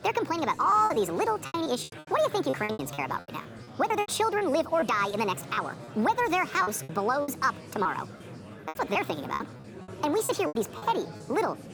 They're complaining about all of these little tiny issues. What do you think Ukrainians care about right now? Whether their children live or die in the next hour. Whether their house blows up tomorrow. That's what they're thinking about. And we sit here with these petty, little,